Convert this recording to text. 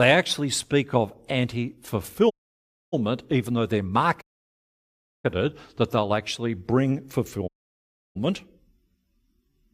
actually speak of anti fulfillment, even though they're marketed, that they'll actually bring fulfillment.